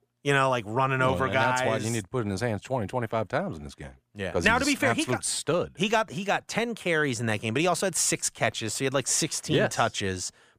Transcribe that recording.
you know like running over and guys that's why he need to put in his hands 20-25 times in this game yeah now he's to be fair he got, he, got, he got 10 carries in that game but he also had six catches so he had like 16 yes. touches